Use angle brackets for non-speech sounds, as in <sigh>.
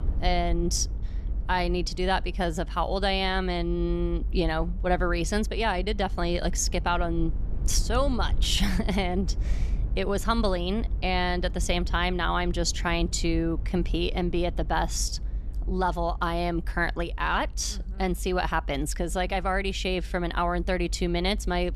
And I need to do that because of how old I am, and you know whatever reasons. But yeah, I did definitely like skip out on so much <laughs> and. It was humbling. And at the same time, now I'm just trying to compete and be at the best level I am currently at mm-hmm. and see what happens. Cause like I've already shaved from an hour and 32 minutes, my